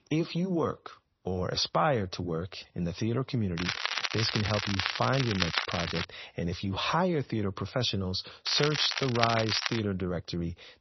If you work... Or aspire to work in the theater community, this can help you find your next project. And if you hire theater professionals, search the Rise Theater directory